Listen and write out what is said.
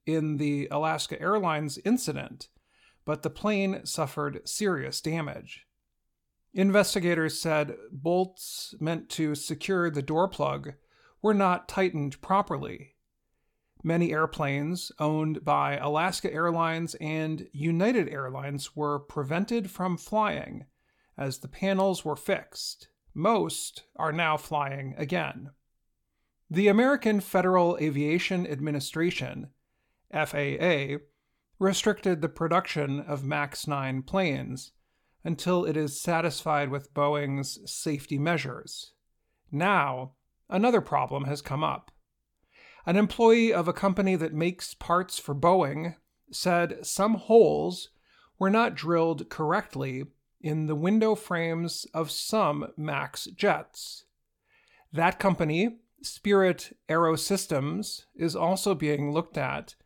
in the Alaska Airlines incident, but the plane suffered serious damage. Investigators said bolts meant to secure the door plug were not tightened properly. Many airplanes owned by Alaska Airlines and United Airlines were prevented from flying as the panels were fixed. Most are now flying again. The American Federal Aviation Administration, FAA, restricted the production of MAX 9 planes until it is satisfied with Boeing's safety measures. Now, another problem has come up. An employee of a company that makes parts for Boeing said some holes were not drilled correctly in the window frames of some MAX jets. That company, spirit aerosystems is also being looked at